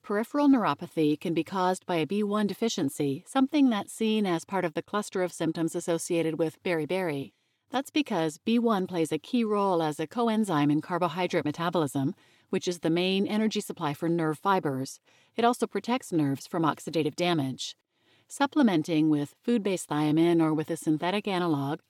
Peripheral neuropathy can be caused by a B1 deficiency, something that's seen as part of the cluster of symptoms associated with beriberi. That's because B1 plays a key role as a coenzyme in carbohydrate metabolism, which is the main energy supply for nerve fibers. It also protects nerves from oxidative damage. Supplementing with food based thiamine or with a synthetic analog,